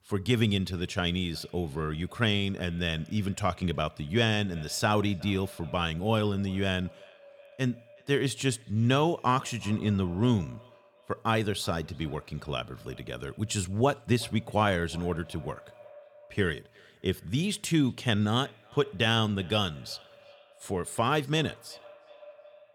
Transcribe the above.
for giving in to the Chinese over Ukraine and then even talking about the UN and the Saudi deal for buying oil in the UN. And there is just no oxygen in the room for either side to be working collaboratively together, which is what this requires in order to work. Period. If these two cannot put down the guns for five minutes,